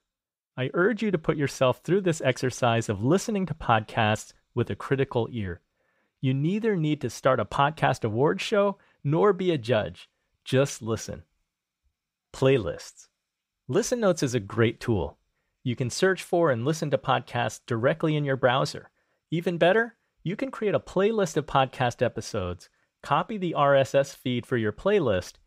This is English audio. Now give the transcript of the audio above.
I urge you to put yourself through this exercise of listening to podcasts. With a critical ear. You neither need to start a podcast award show nor be a judge. Just listen. Playlists Listen Notes is a great tool. You can search for and listen to podcasts directly in your browser. Even better, you can create a playlist of podcast episodes, copy the RSS feed for your playlist,